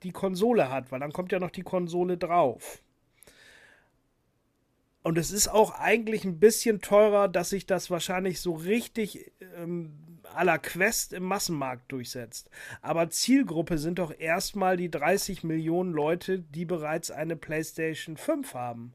die Konsole hat, weil dann kommt ja noch die Konsole drauf. Und es ist auch eigentlich ein bisschen teurer, dass sich das wahrscheinlich so richtig ähm, à la Quest im Massenmarkt durchsetzt. Aber Zielgruppe sind doch erstmal die 30 Millionen Leute, die bereits eine PlayStation 5 haben.